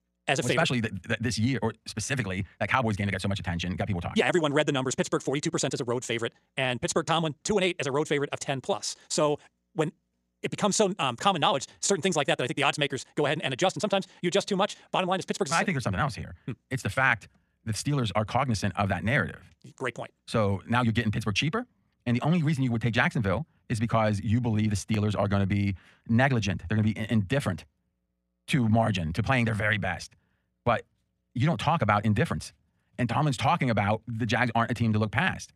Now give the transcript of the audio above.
as a well, favorite, especially that this year or specifically that Cowboys game that got so much attention, got people talking. Yeah, everyone read the numbers. Pittsburgh 42% as a road favorite and Pittsburgh Tomlin 2 and 8 as a road favorite of 10 plus. So when it becomes so um, common knowledge, certain things like that, that I think the odds makers go ahead and, and adjust. And sometimes you adjust too much. Bottom line is, Pittsburgh's. Well, I think there's something else here. Hmm. It's the fact that Steelers are cognizant of that narrative. Great point. So now you're getting Pittsburgh cheaper. And the only reason you would take Jacksonville is because you believe the Steelers are going to be. Negligent, they're going to be indifferent to margin to playing their very best, but you don't talk about indifference. And Tomlin's talking about the Jags aren't a team to look past,